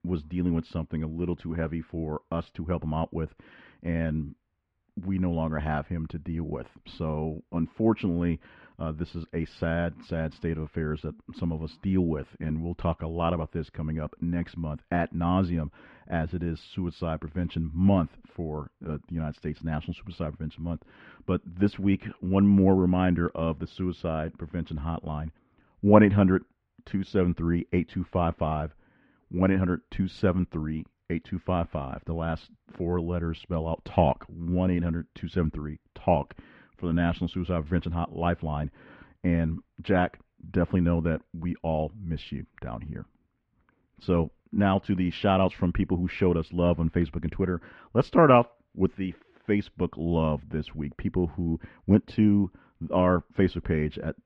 was dealing with something a little too heavy for us to help him out with. And we no longer have him to deal with so unfortunately uh, this is a sad sad state of affairs that some of us deal with and we'll talk a lot about this coming up next month at nauseum as it is suicide prevention month for uh, the united states national suicide prevention month but this week one more reminder of the suicide prevention hotline 1-800-273-8255 1-800-273 8255. The last four letters spell out TALK. 1 800 273 TALK for the National Suicide Prevention Hot Lifeline. And Jack, definitely know that we all miss you down here. So now to the shout outs from people who showed us love on Facebook and Twitter. Let's start off with the Facebook love this week. People who went to our Facebook page at